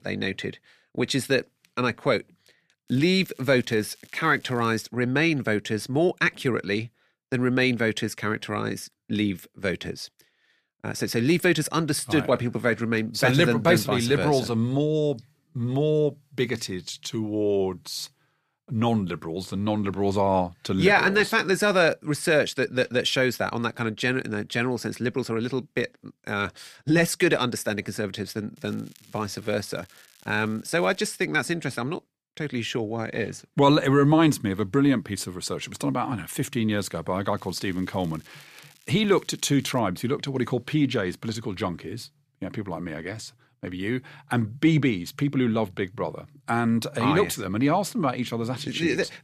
they noted which is that and i quote Leave voters characterised Remain voters more accurately than Remain voters characterise Leave voters. Uh, so, so Leave voters understood right. why people voted Remain so better liber- than Basically, vice liberals versa. are more more bigoted towards non-liberals than non-liberals are to. Liberals. Yeah, and in the fact, there's other research that, that, that shows that on that kind of general in that general sense, liberals are a little bit uh, less good at understanding conservatives than than vice versa. Um, so, I just think that's interesting. I'm not. Totally sure why it is. Well, it reminds me of a brilliant piece of research. It was done about, I don't know, 15 years ago by a guy called Stephen Coleman. He looked at two tribes. He looked at what he called PJs, political junkies. You know, people like me, I guess. Maybe you. And BBs, people who love Big Brother. And he oh, looked yes. at them and he asked them about each other's attitudes.